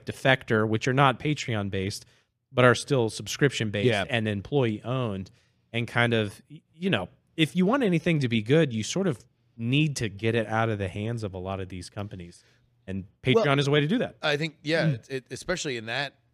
Defector, which are not Patreon based, but are still subscription based yeah. and employee owned, and kind of, you know if you want anything to be good, you sort of need to get it out of the hands of a lot of these companies. and patreon well, is a way to do that. i think, yeah, mm. it, especially in that